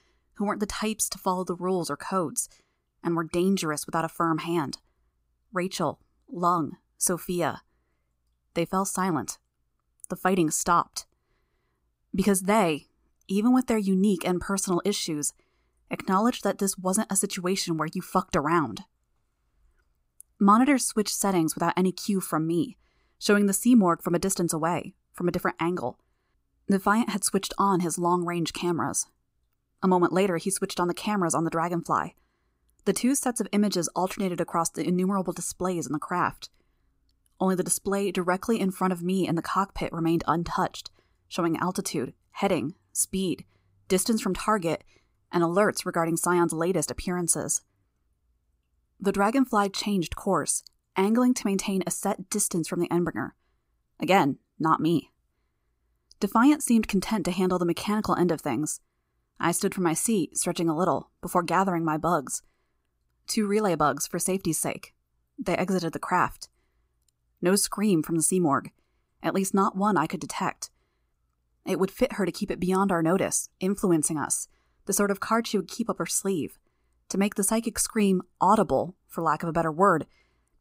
who weren't the types to follow the rules or codes, and were dangerous without a firm hand. Rachel, Lung, Sophia. They fell silent. The fighting stopped. Because they, even with their unique and personal issues, acknowledged that this wasn't a situation where you fucked around. Monitors switched settings without any cue from me showing the Seamorg from a distance away, from a different angle. Nefiant had switched on his long-range cameras. A moment later, he switched on the cameras on the Dragonfly. The two sets of images alternated across the innumerable displays in the craft. Only the display directly in front of me in the cockpit remained untouched, showing altitude, heading, speed, distance from target, and alerts regarding Scion's latest appearances. The Dragonfly changed course, Angling to maintain a set distance from the endbringer. Again, not me. Defiant seemed content to handle the mechanical end of things. I stood from my seat, stretching a little, before gathering my bugs. Two relay bugs, for safety's sake. They exited the craft. No scream from the Seamorg. At least not one I could detect. It would fit her to keep it beyond our notice, influencing us, the sort of card she would keep up her sleeve. To make the psychic scream audible, for lack of a better word,